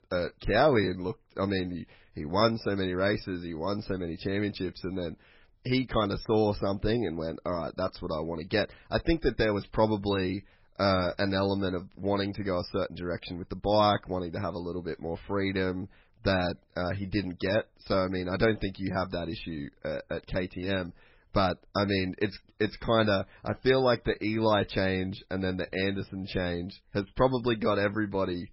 at Cowie and looked. I mean, he, he won so many races, he won so many championships, and then he kind of saw something and went, all right, that's what I want to get. I think that there was probably. Uh, an element of wanting to go a certain direction with the bike wanting to have a little bit more freedom that uh, he didn't get so I mean I don't think you have that issue uh, at KTM but I mean it's it's kind of I feel like the Eli change and then the Anderson change has probably got everybody